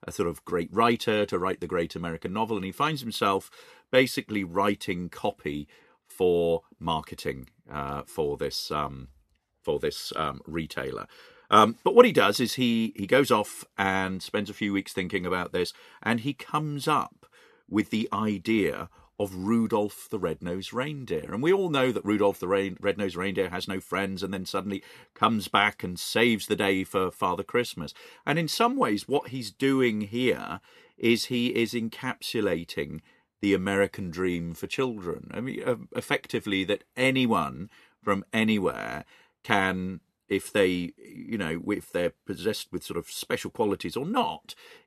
a sort of great writer, to write the great American novel, and he finds himself basically writing copy for marketing uh, for this um, for this um, retailer. Um, but what he does is he he goes off and spends a few weeks thinking about this and he comes up with the idea of rudolph the red-nosed reindeer and we all know that rudolph the Re- red-nosed reindeer has no friends and then suddenly comes back and saves the day for father christmas and in some ways what he's doing here is he is encapsulating the american dream for children i mean uh, effectively that anyone from anywhere can if they, you know, if they're possessed with sort of special qualities or not,